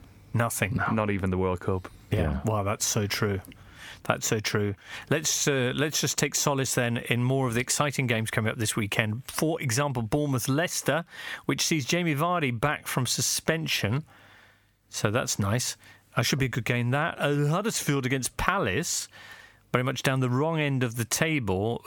nothing. No. Not even the World Cup. Yeah. yeah, wow, that's so true. That's so true. Let's uh, let's just take solace then in more of the exciting games coming up this weekend. For example, Bournemouth Leicester, which sees Jamie Vardy back from suspension, so that's nice. I that should be a good game that Huddersfield against Palace. Very much down the wrong end of the table,